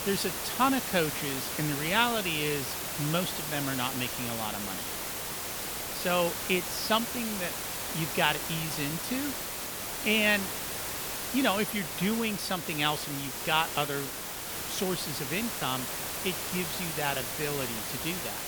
There's a ton of coaches, and the reality is, most of them are not making a lot of money. So, it's something that you've got to ease into. And, you know, if you're doing something else and you've got other sources of income, it gives you that ability to do